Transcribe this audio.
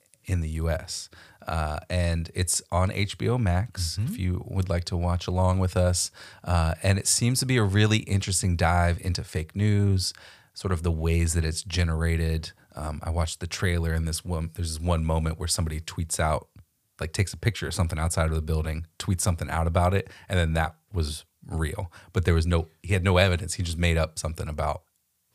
in the US. Uh, and it's on HBO Max, mm-hmm. if you would like to watch along with us. Uh, and it seems to be a really interesting dive into fake news. Sort of the ways that it's generated. Um, I watched the trailer, and this one, there's this one moment where somebody tweets out, like takes a picture of something outside of the building, tweets something out about it, and then that was real. But there was no, he had no evidence. He just made up something about,